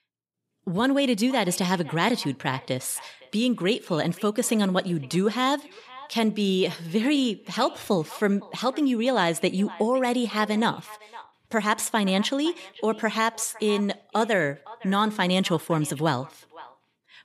one way to do that is to have a gratitude practice being grateful and focusing on what you do have can be very helpful for helping you realize that you already have enough perhaps financially or perhaps in other non-financial forms of wealth